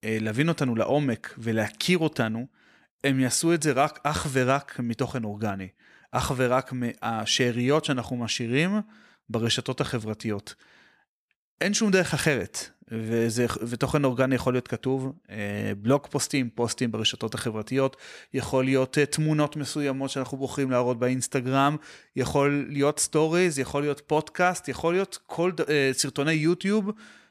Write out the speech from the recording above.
להבין אותנו לעומק ולהכיר אותנו, הם יעשו את זה רק, אך ורק מתוכן אורגני, אך ורק מהשאריות שאנחנו משאירים ברשתות החברתיות. אין שום דרך אחרת. וזה, ותוכן אורגני יכול להיות כתוב, אה, בלוג פוסטים, פוסטים ברשתות החברתיות, יכול להיות אה, תמונות מסוימות שאנחנו בוחרים להראות באינסטגרם, יכול להיות סטוריז, יכול להיות פודקאסט, יכול להיות כל, אה, סרטוני יוטיוב,